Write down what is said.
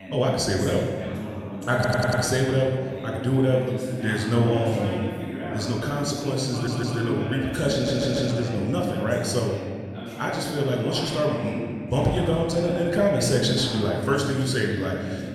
oh I can say whatever, I can say whatever, I can do whatever. There's no um there's no consequences there's no repercussions there's no nothing right so i just feel like once you start m- bumping your gums in the in comment section it should be like first thing you say be like